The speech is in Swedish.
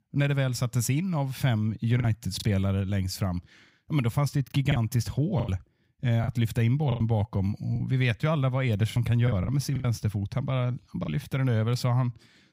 När det väl sattes in av fem United-spelare längst fram, ja, men då fanns det ett gigantiskt hål eh, att lyfta in bollen bakom. Och vi vet ju alla vad Ederson som kan göra med sin vänsterfot. Han bara, han bara lyfter den över så har han